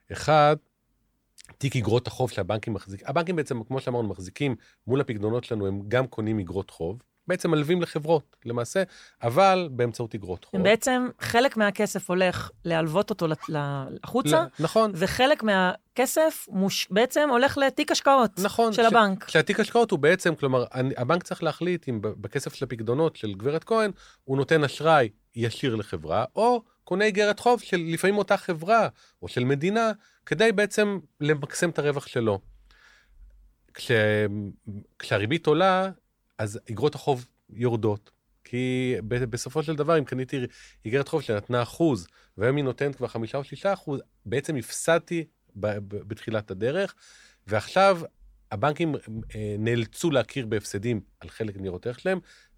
אחד, תיק איגרות החוב שהבנקים מחזיקים. הבנקים בעצם, כמו שאמרנו, מחזיקים מול הפקדונות שלנו, הם גם קונים איגרות חוב. בעצם מלווים לחברות, למעשה, אבל באמצעות איגרות חוב. בעצם חלק מהכסף הולך להלוות אותו החוצה, ל... וחלק מהכסף מוש... בעצם הולך לתיק השקעות נכון, של ש... הבנק. נכון, שהתיק השקעות הוא בעצם, כלומר, הבנק צריך להחליט אם בכסף של הפקדונות של גברת כהן, הוא נותן אשראי. ישיר לחברה, או קונה איגרת חוב של לפעמים אותה חברה, או של מדינה, כדי בעצם למקסם את הרווח שלו. כשהריבית עולה, אז איגרות החוב יורדות, כי בסופו של דבר, אם קניתי איגרת חוב שנתנה אחוז, והיום היא נותנת כבר חמישה או שישה אחוז, בעצם הפסדתי בתחילת הדרך, ועכשיו... הבנקים נאלצו להכיר בהפסדים על חלק מנירות ערך שלהם,